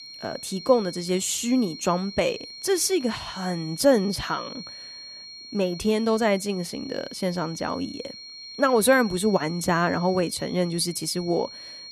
呃提供的这些虚拟装备，这是一个很正常每天都在进行的线上交易耶。那我虽然不是玩家，然后我也承认，就是其实我